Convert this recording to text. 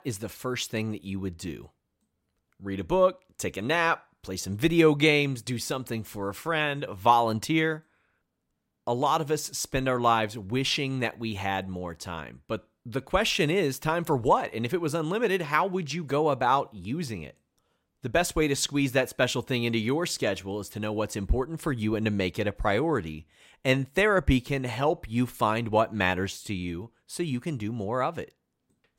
is the first thing that you would do read a book take a nap play some video games do something for a friend volunteer. a lot of us spend our lives wishing that we had more time but the question is time for what and if it was unlimited how would you go about using it. The best way to squeeze that special thing into your schedule is to know what's important for you and to make it a priority. And therapy can help you find what matters to you so you can do more of it.